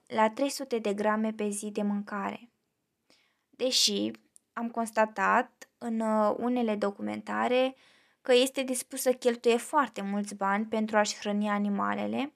la 300 de grame pe zi de mâncare. Deși am constatat în unele documentare că este dispus să cheltuie foarte mulți bani pentru a-și hrăni animalele,